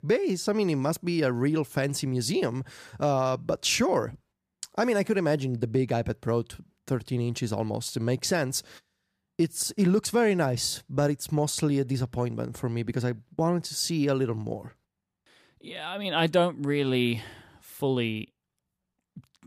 base, I mean, it must be a real fancy museum. Uh, but sure, I mean, I could imagine the big iPad Pro, to thirteen inches, almost. It makes sense. It's it looks very nice, but it's mostly a disappointment for me because I wanted to see a little more. Yeah, I mean, I don't really fully